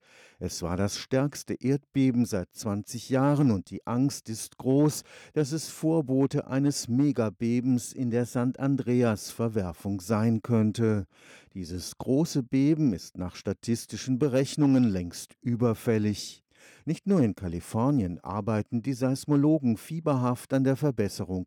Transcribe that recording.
Es war das stärkste Erdbeben seit 20 Jahren und die Angst ist groß, dass es Vorbote eines Megabebens in der St. Andreas-Verwerfung sein könnte. Dieses große Beben ist nach statistischen Berechnungen längst überfällig. Ellie. Really. Nicht nur in Kalifornien arbeiten die Seismologen fieberhaft an der Verbesserung